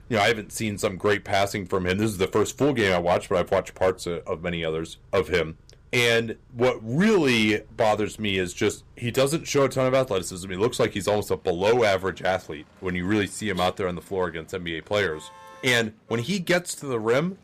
know I haven't seen some great passing from him this is the first full game I watched but I've watched parts of, of many others of him and what really bothers me is just he doesn't show a ton of athleticism he looks like he's almost a below average athlete when you really see him out there on the floor against NBA players and when he gets to the rim,